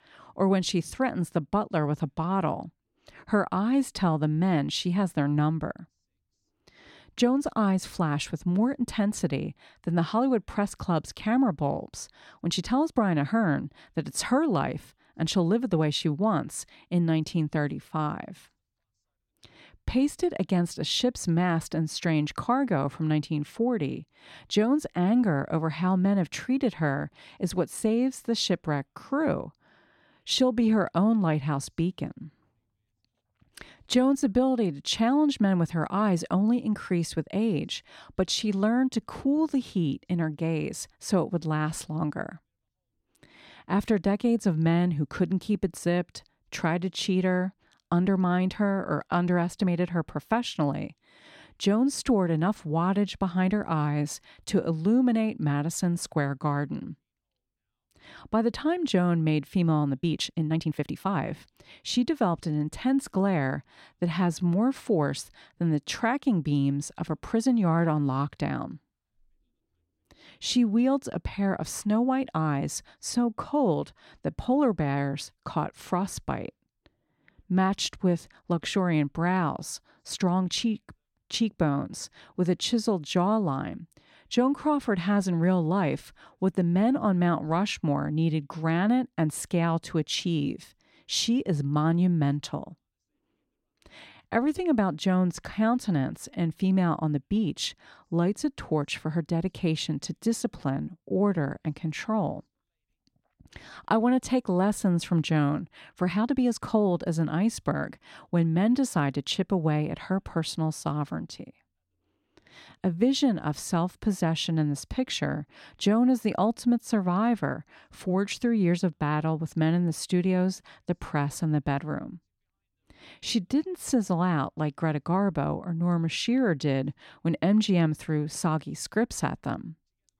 Or when she threatens the butler with a bottle, her eyes tell the men she has their number. Joan's eyes flash with more intensity than the Hollywood Press Club's camera bulbs when she tells Brian Ahern that it's her life and she'll live it the way she wants in 1935. Pasted against a ship's mast and strange cargo from 1940, Joan's anger over how men have treated her is what saves the shipwrecked crew. She'll be her own lighthouse beacon. Joan's ability to challenge men with her eyes only increased with age, but she learned to cool the heat in her gaze so it would last longer. After decades of men who couldn't keep it zipped, tried to cheat her, undermined her, or underestimated her professionally, Joan stored enough wattage behind her eyes to illuminate Madison Square Garden. By the time Joan made female on the beach in 1955 she developed an intense glare that has more force than the tracking beams of a prison yard on lockdown She wields a pair of snow-white eyes so cold that polar bears caught frostbite matched with luxuriant brows strong cheek cheekbones with a chiseled jawline Joan Crawford has in real life what the men on Mount Rushmore needed granite and scale to achieve. She is monumental. Everything about Joan's countenance and female on the beach lights a torch for her dedication to discipline, order, and control. I want to take lessons from Joan for how to be as cold as an iceberg when men decide to chip away at her personal sovereignty. A vision of self-possession in this picture, Joan is the ultimate survivor, forged through years of battle with men in the studios, the press, and the bedroom. She didn't sizzle out like Greta Garbo or Norma Shearer did when MGM threw soggy scripts at them.